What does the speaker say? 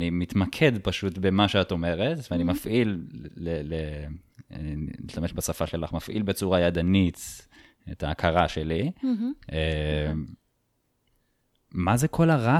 מתמקד פשוט במה שאת אומרת, ואני מפעיל, אני משתמש בשפה שלך, מפעיל בצורה ידנית את ההכרה שלי. מה זה כל